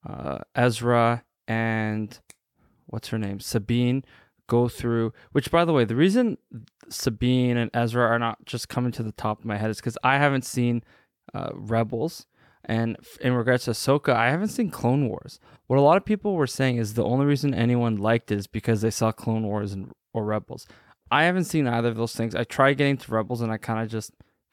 Ezra, and what's her name? Sabine go through, which by the way, the reason Sabine and Ezra are not just coming to the top of my head is because I haven't seen uh, Rebels. And in regards to Ahsoka, I haven't seen Clone Wars. What a lot of people were saying is the only reason anyone liked it is because they saw Clone Wars and, or Rebels. I haven't seen either of those things. I tried getting to Rebels, and I kind of just